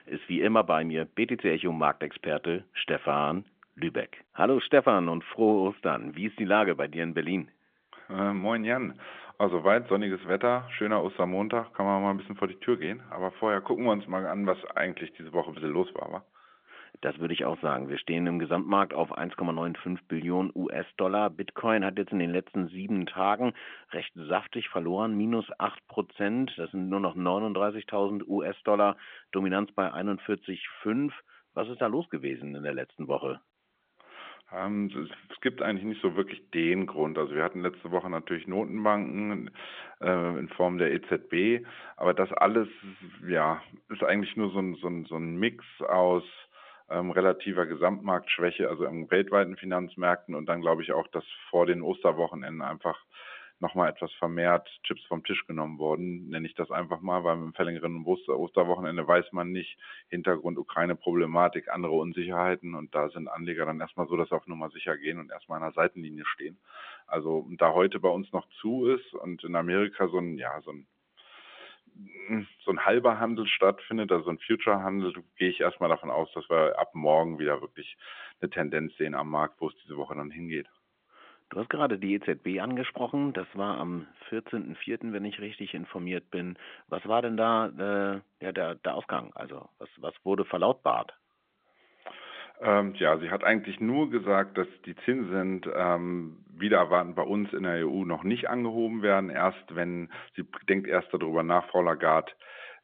ist wie immer bei mir BTC Echo Marktexperte Stefan Lübeck. Hallo Stefan und frohe Ostern. Wie ist die Lage bei dir in Berlin? Äh, moin Jan. Also, weit sonniges Wetter, schöner Ostermontag. Kann man mal ein bisschen vor die Tür gehen. Aber vorher gucken wir uns mal an, was eigentlich diese Woche ein bisschen los war. Wa? Das würde ich auch sagen. Wir stehen im Gesamtmarkt auf 1,95 Billionen US-Dollar. Bitcoin hat jetzt in den letzten sieben Tagen recht saftig verloren. Minus 8 Prozent, das sind nur noch 39.000 US-Dollar. Dominanz bei 41,5. Was ist da los gewesen in der letzten Woche? Ähm, es gibt eigentlich nicht so wirklich den Grund. Also wir hatten letzte Woche natürlich Notenbanken äh, in Form der EZB. Aber das alles ja, ist eigentlich nur so ein, so ein, so ein Mix aus... Ähm, relativer Gesamtmarktschwäche, also im weltweiten Finanzmärkten und dann glaube ich auch, dass vor den Osterwochenenden einfach nochmal etwas vermehrt Chips vom Tisch genommen wurden, nenne ich das einfach mal, weil im Vellingerinnen-Osterwochenende Oster- weiß man nicht, Hintergrund Ukraine-Problematik, andere Unsicherheiten und da sind Anleger dann erstmal so, dass sie auf Nummer sicher gehen und erstmal an der Seitenlinie stehen. Also da heute bei uns noch zu ist und in Amerika so ein, ja so ein so ein halber Handel stattfindet, also ein Future Handel, gehe ich erstmal davon aus, dass wir ab morgen wieder wirklich eine Tendenz sehen am Markt, wo es diese Woche dann hingeht. Du hast gerade die EZB angesprochen, das war am 14.04., wenn ich richtig informiert bin. Was war denn da äh, ja, der, der Ausgang? Also was, was wurde verlautbart? Ähm, ja, sie hat eigentlich nur gesagt, dass die Zinsen ähm, wieder erwarten bei uns in der EU noch nicht angehoben werden, erst wenn sie denkt erst darüber nach, Frau Lagarde,